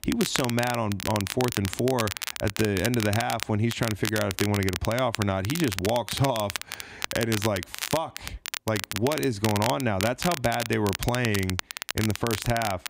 He was so mad on, on fourth and four at the end of the half when he's trying to figure out if they want to get a playoff or not. He just walks off and is like, fuck, like what is going on now? That's how bad they were playing in the first half.